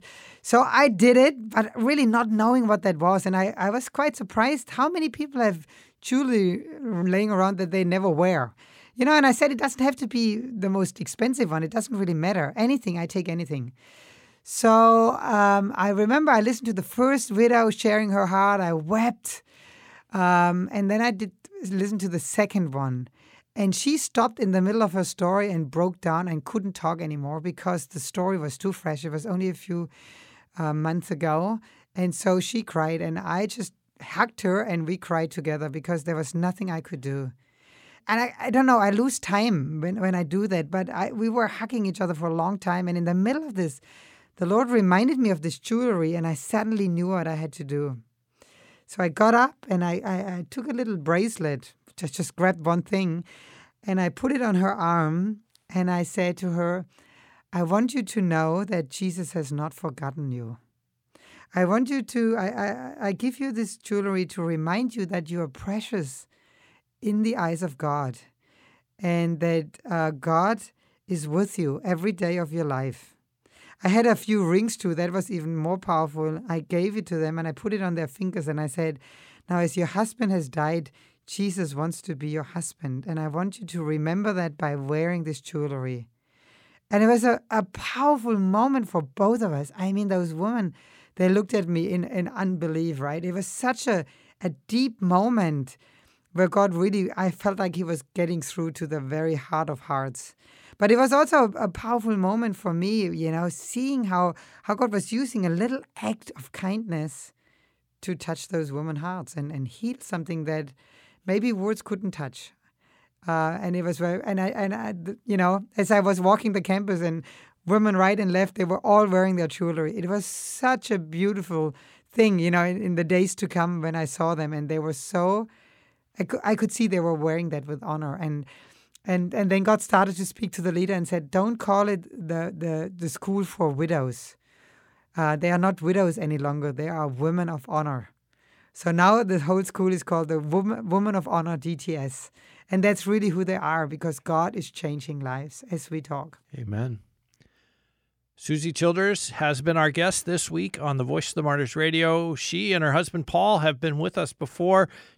So I did it, but really not knowing what that was. And I, I was quite surprised how many people have jewelry laying around that they never wear. You know, and I said, it doesn't have to be the most expensive one, it doesn't really matter. Anything, I take anything. So um, I remember I listened to the first widow sharing her heart. I wept, um, and then I did listen to the second one, and she stopped in the middle of her story and broke down and couldn't talk anymore because the story was too fresh. It was only a few uh, months ago, and so she cried and I just hugged her and we cried together because there was nothing I could do. And I, I don't know, I lose time when when I do that, but I, we were hugging each other for a long time, and in the middle of this. The Lord reminded me of this jewelry, and I suddenly knew what I had to do. So I got up and I, I, I took a little bracelet, just grabbed one thing, and I put it on her arm. And I said to her, I want you to know that Jesus has not forgotten you. I want you to, I, I, I give you this jewelry to remind you that you are precious in the eyes of God, and that uh, God is with you every day of your life. I had a few rings too, that was even more powerful. I gave it to them and I put it on their fingers and I said, Now, as your husband has died, Jesus wants to be your husband. And I want you to remember that by wearing this jewelry. And it was a, a powerful moment for both of us. I mean, those women, they looked at me in, in unbelief, right? It was such a, a deep moment. Where God really, I felt like He was getting through to the very heart of hearts. But it was also a powerful moment for me, you know, seeing how, how God was using a little act of kindness to touch those women's hearts and, and heal something that maybe words couldn't touch. Uh, and it was very, and I, and I, you know, as I was walking the campus and women right and left, they were all wearing their jewelry. It was such a beautiful thing, you know, in, in the days to come when I saw them and they were so. I could see they were wearing that with honor. And, and, and then God started to speak to the leader and said, Don't call it the, the, the school for widows. Uh, they are not widows any longer. They are women of honor. So now the whole school is called the Women Woman of Honor DTS. And that's really who they are because God is changing lives as we talk. Amen. Susie Childers has been our guest this week on the Voice of the Martyrs Radio. She and her husband Paul have been with us before.